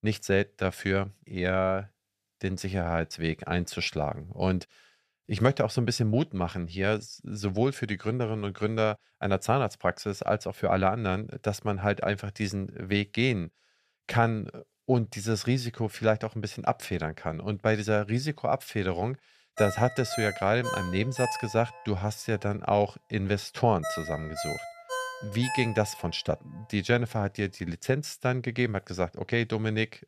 nicht selten dafür, eher den Sicherheitsweg einzuschlagen. Und ich möchte auch so ein bisschen Mut machen hier, sowohl für die Gründerinnen und Gründer einer Zahnarztpraxis als auch für alle anderen, dass man halt einfach diesen Weg gehen kann. Und dieses Risiko vielleicht auch ein bisschen abfedern kann. Und bei dieser Risikoabfederung, das hattest du ja gerade in einem Nebensatz gesagt, du hast ja dann auch Investoren zusammengesucht. Wie ging das vonstatten? Die Jennifer hat dir die Lizenz dann gegeben, hat gesagt, okay, Dominik,